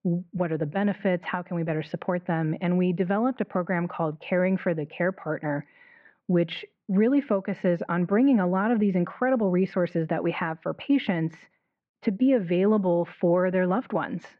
what are the benefits how can we better support them and we developed a program called caring for the care partner which really focuses on bringing a lot of these incredible resources that we have for patients to be available for their loved ones